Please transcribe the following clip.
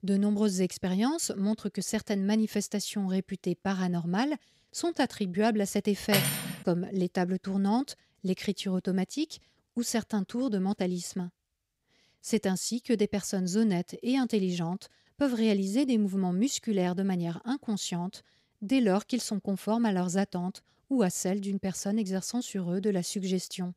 De nombreuses expériences montrent que certaines manifestations réputées paranormales sont attribuables à cet effet, comme les tables tournantes, l'écriture automatique ou certains tours de mentalisme. C'est ainsi que des personnes honnêtes et intelligentes peuvent réaliser des mouvements musculaires de manière inconsciente, dès lors qu'ils sont conformes à leurs attentes ou à celles d'une personne exerçant sur eux de la suggestion.